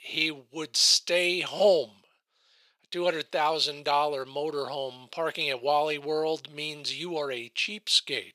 he would stay home. A $200,000 motorhome parking at Wally World means you are a